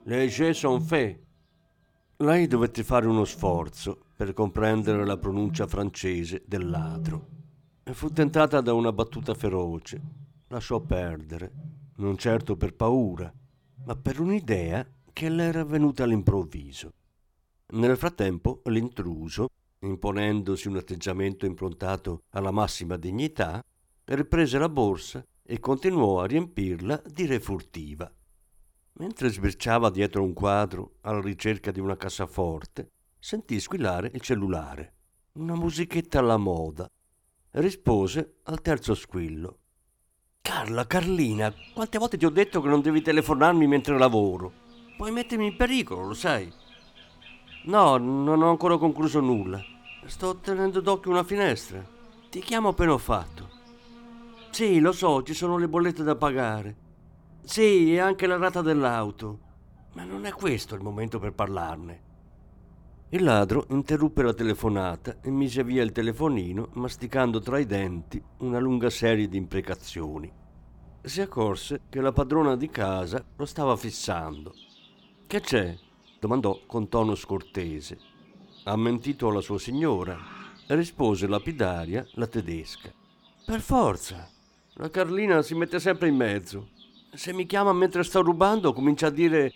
Les jeux sont faits. Lei dovette fare uno sforzo per comprendere la pronuncia francese del ladro. E fu tentata da una battuta feroce. Lasciò perdere, non certo per paura, ma per un'idea che l'era venuta all'improvviso. Nel frattempo l'intruso, imponendosi un atteggiamento improntato alla massima dignità, riprese la borsa e continuò a riempirla di refurtiva. Mentre sbirciava dietro un quadro alla ricerca di una cassaforte, sentì squillare il cellulare, una musichetta alla moda. Rispose al terzo squillo. «Carla, Carlina!» Quante volte ti ho detto che non devi telefonarmi mentre lavoro. Puoi mettermi in pericolo, lo sai. No, non ho ancora concluso nulla. Sto tenendo d'occhio una finestra. Ti chiamo appena ho fatto. Sì, lo so, ci sono le bollette da pagare. Sì, e anche la rata dell'auto. Ma non è questo il momento per parlarne. Il ladro interruppe la telefonata e mise via il telefonino, masticando tra i denti una lunga serie di imprecazioni. Si accorse che la padrona di casa lo stava fissando. Che c'è? domandò con tono scortese. Ha mentito alla sua signora? E rispose lapidaria, la tedesca. Per forza, la Carlina si mette sempre in mezzo. Se mi chiama mentre sto rubando, comincia a dire